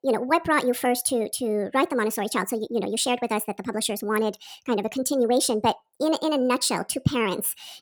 you know what brought you first to to write the montessori child so you you know you shared with us that the publishers wanted kind of a continuation but in in a nutshell to parents